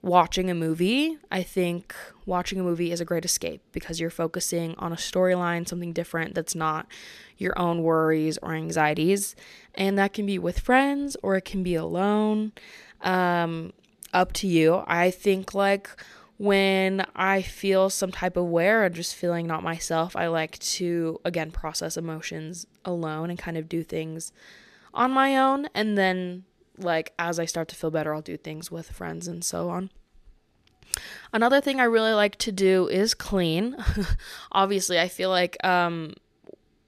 watching a movie. I think. Watching a movie is a great escape because you're focusing on a storyline, something different that's not your own worries or anxieties, and that can be with friends or it can be alone, um, up to you. I think like when I feel some type of wear or just feeling not myself, I like to again process emotions alone and kind of do things on my own, and then like as I start to feel better, I'll do things with friends and so on. Another thing I really like to do is clean. Obviously, I feel like um,